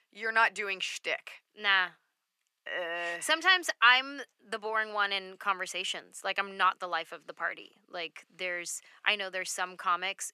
you're not doing shtick. Nah. Uh. Sometimes I'm the boring one in conversations. Like, I'm not the life of the party. Like, there's, I know there's some comics